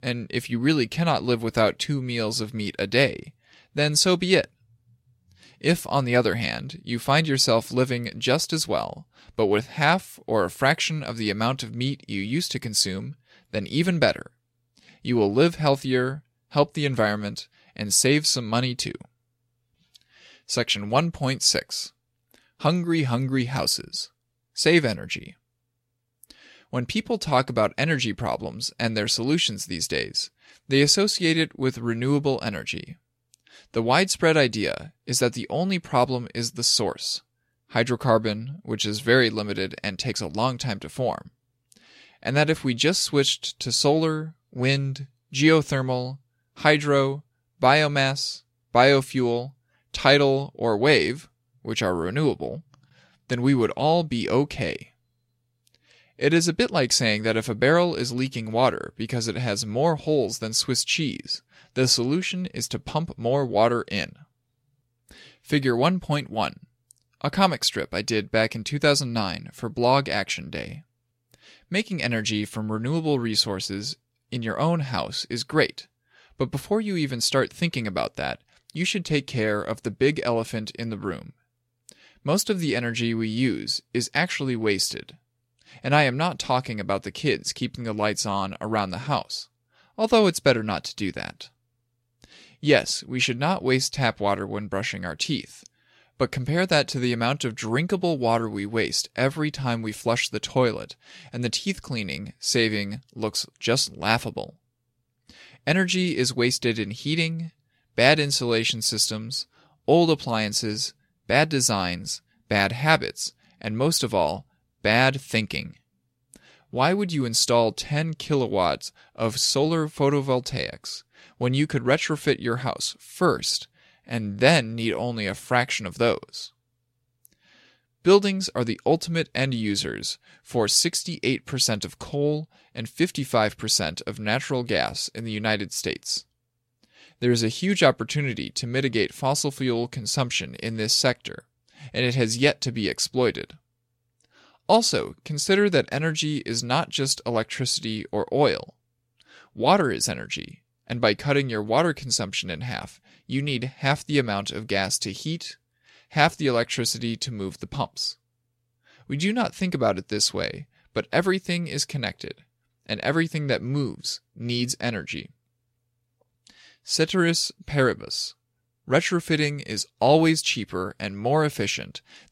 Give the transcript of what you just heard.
and if you really cannot live without two meals of meat a day, then so be it. If, on the other hand, you find yourself living just as well, but with half or a fraction of the amount of meat you used to consume, then even better. You will live healthier, help the environment, and save some money too. Section 1.6 Hungry, Hungry Houses Save Energy When people talk about energy problems and their solutions these days, they associate it with renewable energy. The widespread idea is that the only problem is the source, hydrocarbon, which is very limited and takes a long time to form, and that if we just switched to solar, wind, geothermal, hydro, biomass, biofuel, tidal, or wave, which are renewable, then we would all be OK. It is a bit like saying that if a barrel is leaking water because it has more holes than Swiss cheese, the solution is to pump more water in. Figure 1.1, 1. 1. a comic strip I did back in 2009 for Blog Action Day. Making energy from renewable resources in your own house is great, but before you even start thinking about that, you should take care of the big elephant in the room. Most of the energy we use is actually wasted. And I am not talking about the kids keeping the lights on around the house, although it's better not to do that. Yes, we should not waste tap water when brushing our teeth, but compare that to the amount of drinkable water we waste every time we flush the toilet, and the teeth cleaning saving looks just laughable. Energy is wasted in heating, bad insulation systems, old appliances, bad designs, bad habits, and most of all, Bad thinking. Why would you install 10 kilowatts of solar photovoltaics when you could retrofit your house first and then need only a fraction of those? Buildings are the ultimate end users for 68% of coal and 55% of natural gas in the United States. There is a huge opportunity to mitigate fossil fuel consumption in this sector, and it has yet to be exploited. Also, consider that energy is not just electricity or oil. Water is energy, and by cutting your water consumption in half, you need half the amount of gas to heat, half the electricity to move the pumps. We do not think about it this way, but everything is connected, and everything that moves needs energy. Ceteris paribus. Retrofitting is always cheaper and more efficient